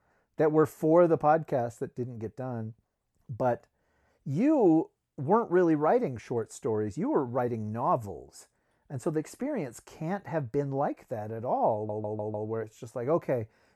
that were for the podcast that didn't get done, but you. Weren't really writing short stories. You were writing novels, and so the experience can't have been like that at all. Where it's just like, okay,